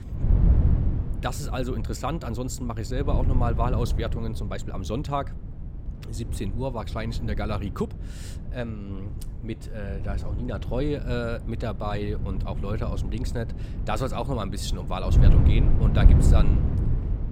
Das ist also interessant. Ansonsten mache ich selber auch nochmal Wahlauswertungen, zum Beispiel am Sonntag. 17 Uhr war wahrscheinlich in der Galerie Kup, Ähm Mit, äh, da ist auch Nina Treu äh, mit dabei und auch Leute aus dem Linksnet. Da soll es auch nochmal ein bisschen um Wahlauswertung gehen. Und da gibt es dann